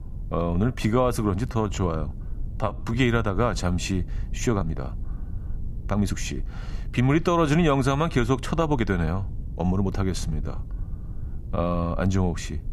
어, 오늘 비가 와서 그런지 더 좋아요. 바쁘게 일하다가 잠시 쉬어갑니다. 박민숙 씨, 빗물이 떨어지는 영상만 계속 쳐다보게 되네요. 업무를 못하겠습니다. 어 안정옥 씨.